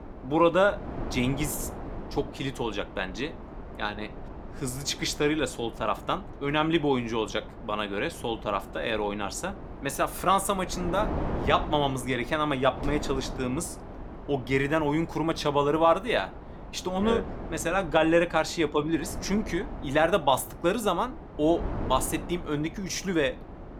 Burada Cengiz çok kilit olacak bence. Yani hızlı çıkışlarıyla sol taraftan önemli bir oyuncu olacak bana göre sol tarafta eğer oynarsa. Mesela Fransa maçında yapmamamız gereken ama yapmaya çalıştığımız o geriden oyun kurma çabaları vardı ya. İşte onu evet. mesela Galler'e karşı yapabiliriz. Çünkü ileride bastıkları zaman o bahsettiğim öndeki üçlü ve